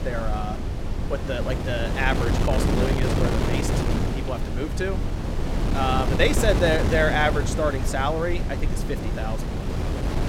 their uh what the like the average cost of living is where they're based, and people have to move to. Uh, but they said their their average starting salary, I think, is fifty thousand.